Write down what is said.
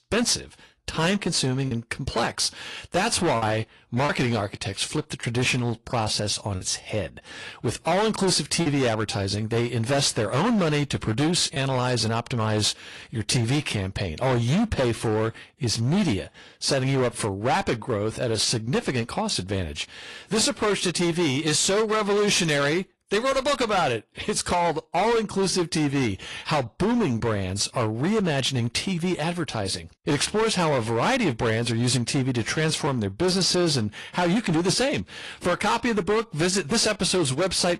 Time consuming and complex. That's why marketing architects flip the traditional process on its head. With all inclusive TV advertising, they invest their own money to produce, analyze, and optimize your TV campaign. All you pay for is media, setting you up for rapid growth at a significant cost advantage. This approach to TV is so revolutionary they wrote a book about it it's called all-inclusive tv how booming brands are reimagining tv advertising it explores how a variety of brands are using tv to transform their businesses and how you can do the same for a copy of the book visit this episode's